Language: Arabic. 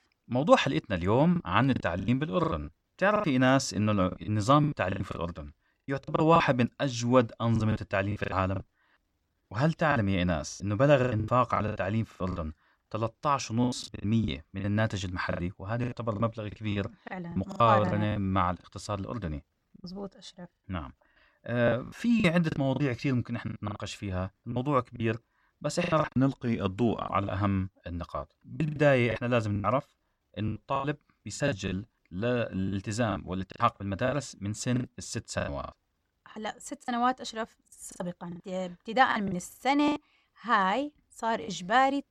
موضوع حلقتنا اليوم عن التعليم بالأردن، تعرف إيناس إنه النظام التعليم في الأردن يعتبر واحد من أجود أنظمة التعليم في العالم وهل تعلم يا إيناس إنه بلغ الإنفاق على التعليم في الأردن 13.5% من الناتج المحلي وهذا يعتبر مبلغ كبير فعلاً مقارنة, مقارنة. مع الاقتصاد الأردني مضبوط اشرف نعم في عده مواضيع كثير ممكن احنا نتناقش فيها الموضوع كبير بس احنا راح نلقي الضوء على اهم النقاط بالبدايه احنا لازم نعرف انه الطالب بيسجل للالتزام والالتحاق بالمدارس من سن الست سنوات هلا ست سنوات اشرف سابقا ابتداء من السنه هاي صار اجباري